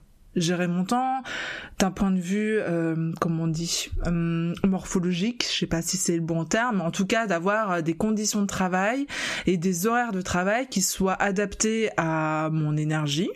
Gérer mon temps d'un point de vue, euh, comme on dit, euh, morphologique, je ne sais pas si c'est le bon terme, mais en tout cas d'avoir des conditions de travail et des horaires de travail qui soient adaptés à mon énergie,